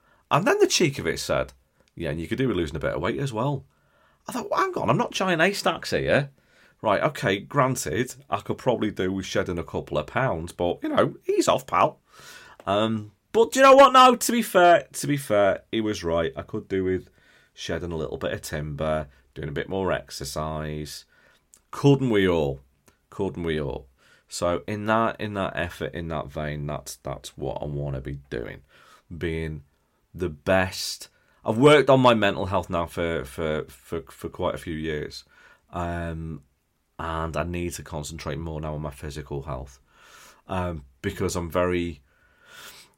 And then the cheek of it said, Yeah, and you could do with losing a bit of weight as well. I thought, well, hang on, I'm not trying A stacks here. Right, okay, granted, I could probably do with shedding a couple of pounds, but you know, he's off, pal. Um, but do you know what now? To be fair, to be fair, he was right. I could do with shedding a little bit of timber doing a bit more exercise couldn't we all couldn't we all so in that in that effort in that vein that's that's what I want to be doing being the best i've worked on my mental health now for for for for quite a few years um and i need to concentrate more now on my physical health um because i'm very